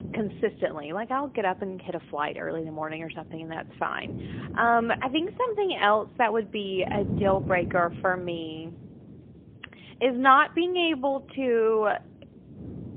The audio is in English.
consistently, like I'll get up and hit a flight early in the morning or something, and that's fine. Um, I think something else that would be a deal breaker for me is not being able to